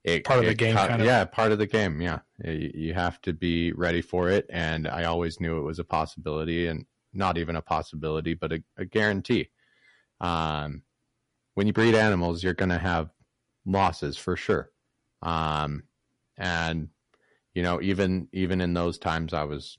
it, part of it the game co- kind of. yeah part of the game yeah you have to be ready for it and I always knew it was a possibility and not even a possibility but a, a guarantee um when you breed animals you're gonna have losses for sure um and you know even even in those times I was